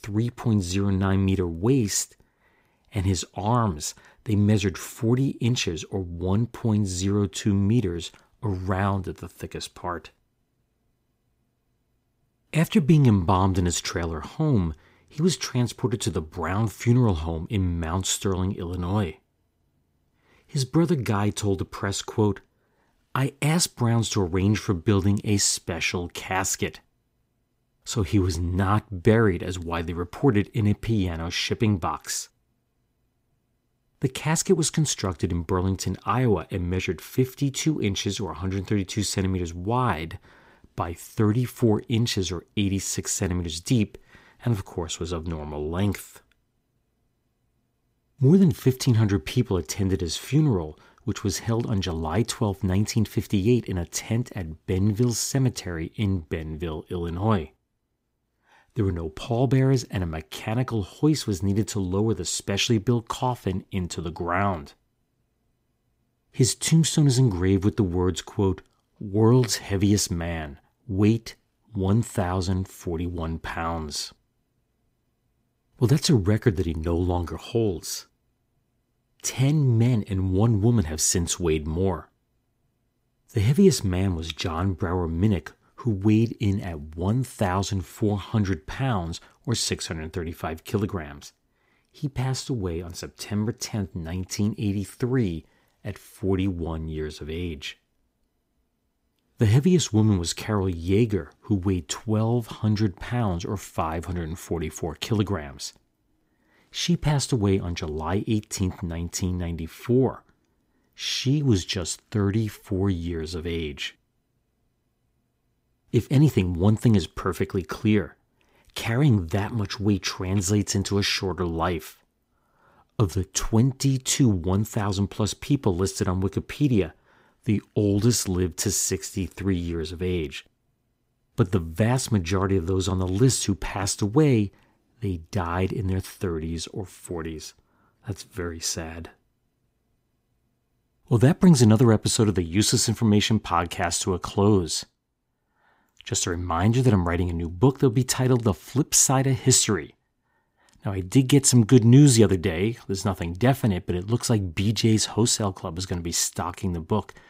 3.09 meter waist, and his arms, they measured 40 inches or 1.02 meters around at the thickest part. After being embalmed in his trailer home, he was transported to the brown funeral home in mount sterling illinois his brother guy told the press quote i asked browns to arrange for building a special casket so he was not buried as widely reported in a piano shipping box the casket was constructed in burlington iowa and measured 52 inches or 132 centimeters wide by 34 inches or 86 centimeters deep and of course was of normal length. more than 1,500 people attended his funeral, which was held on july 12, 1958, in a tent at benville cemetery in benville, illinois. there were no pallbearers and a mechanical hoist was needed to lower the specially built coffin into the ground. his tombstone is engraved with the words, quote, "world's heaviest man, weight, 1,041 pounds." Well, that's a record that he no longer holds. Ten men and one woman have since weighed more. The heaviest man was John Brower Minnick, who weighed in at 1,400 pounds or 635 kilograms. He passed away on September 10, 1983, at 41 years of age. The heaviest woman was Carol Yeager, who weighed 1,200 pounds or 544 kilograms. She passed away on July 18, 1994. She was just 34 years of age. If anything, one thing is perfectly clear carrying that much weight translates into a shorter life. Of the 22 1,000 plus people listed on Wikipedia, the oldest lived to 63 years of age. But the vast majority of those on the list who passed away, they died in their 30s or 40s. That's very sad. Well, that brings another episode of the Useless Information Podcast to a close. Just a reminder that I'm writing a new book that will be titled The Flip Side of History. Now, I did get some good news the other day. There's nothing definite, but it looks like BJ's Wholesale Club is going to be stocking the book.